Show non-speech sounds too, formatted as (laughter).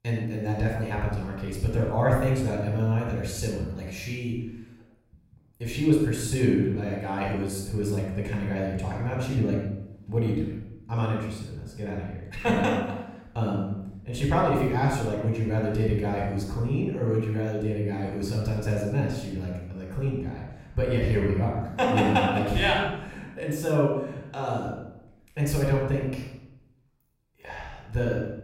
uh, and and that definitely happens in our case. But there are things about Emma and I that are similar. Like she, if she was pursued by a guy who was, who is who is like the kind of guy that you're talking about, she'd be like, "What are you doing?" i'm uninterested in this get out of here you know? (laughs) um, and she probably if you asked her like would you rather date a guy who's clean or would you rather date a guy who sometimes has a mess she'd be like the clean guy but yet here we are you know like (laughs) yeah (laughs) and so uh, and so i don't think